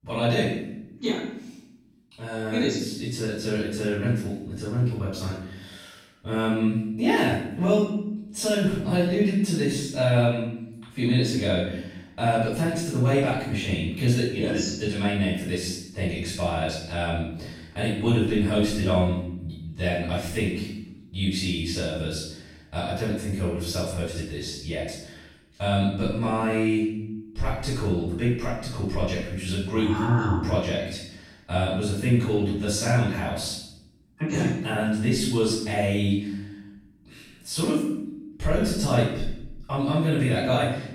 what i do yeah uh, it is. it's it's a, it's a it's a rental it's a rental website um yeah well so i alluded to this um a few minutes ago uh but thanks to the wayback machine because the you yes. know the, the domain name for this thing expired um and it would have been hosted on then i think uce servers uh, i don't think i would have self-hosted this yet um but my Practical, the big practical project, which was a group wow. project, uh, was a thing called The Sound House. Okay. And this was a sort of prototype, I'm, I'm going to be that guy.